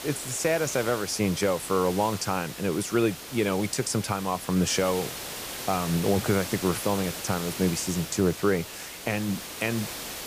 it's the saddest I've ever seen Joe for a long time and it was really you know we took some time off from the show Um because well, I think we were filming at the time it was maybe season two or three and and.